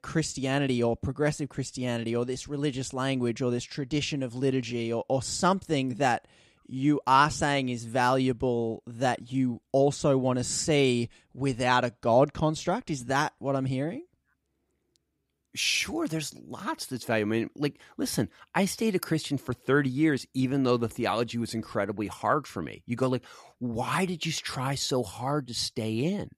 christianity or progressive christianity or this religious language or this tradition of liturgy or, or something that you are saying is valuable that you also want to see without a god construct is that what i'm hearing sure there's lots that's valuable i mean like listen i stayed a christian for 30 years even though the theology was incredibly hard for me you go like why did you try so hard to stay in